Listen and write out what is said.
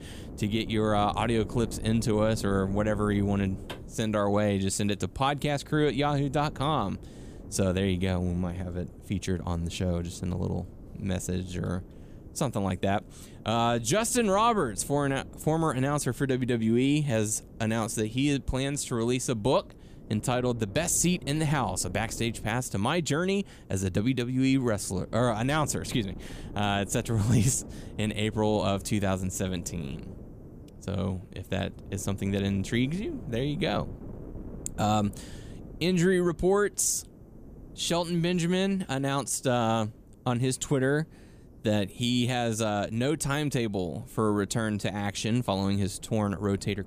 to get your uh, audio clips into us or whatever you want to send our way just send it to podcastcrew at yahoo.com so there you go we might have it featured on the show just send a little message or something like that uh, justin roberts for former announcer for wwe has announced that he plans to release a book entitled the best seat in the house a backstage pass to my journey as a wwe wrestler or announcer excuse me uh, it's set to release in april of 2017 so if that is something that intrigues you there you go um, injury reports shelton benjamin announced uh, on his twitter that he has uh, no timetable for a return to action following his torn rotator